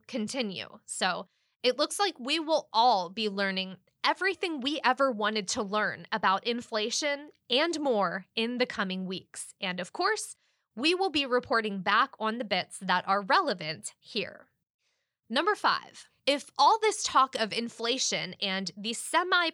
continue. So it looks like we will all be learning everything we ever wanted to learn about inflation and more in the coming weeks. And of course, we will be reporting back on the bits that are relevant here. Number five, if all this talk of inflation and the semi